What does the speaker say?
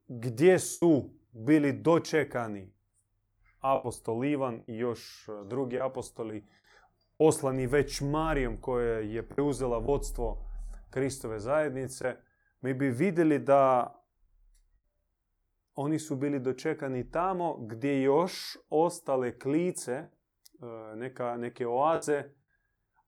gdje su bili dočekani apostol Ivan i još drugi apostoli poslani već Marijom koja je preuzela vodstvo Kristove zajednice, mi bi vidjeli da oni su bili dočekani tamo gdje još ostale klice, neka, neke oaze,